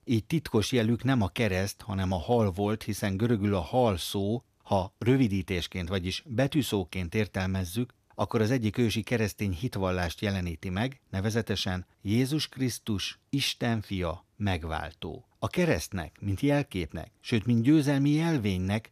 így titkos jelük nem a kereszt, hanem a hal volt, hiszen görögül a hal szó, ha rövidítésként, vagyis betűszóként értelmezzük, akkor az egyik ősi keresztény hitvallást jeleníti meg, nevezetesen Jézus Krisztus, Isten fia, megváltó. A keresztnek, mint jelképnek, sőt, mind győzelmi jelvénynek